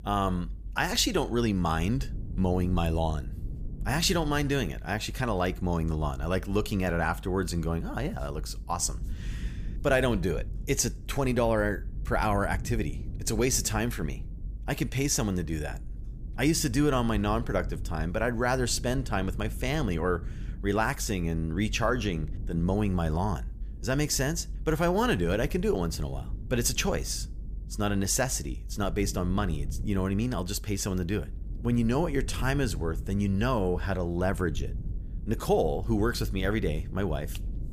Um, I actually don't really mind mowing my lawn. I actually don't mind doing it. I actually kind of like mowing the lawn. I like looking at it afterwards and going, oh yeah, that looks awesome. But I don't do it. It's a $20 per hour activity. It's a waste of time for me. I could pay someone to do that. I used to do it on my non-productive time, but I'd rather spend time with my family or relaxing and recharging than mowing my lawn. Does that make sense? But if I want to do it, I can do it once in a while. But it's a choice. It's not a necessity. It's not based on money. It's you know what I mean. I'll just pay someone to do it. When you know what your time is worth, then you know how to leverage it. Nicole, who works with me every day, my wife,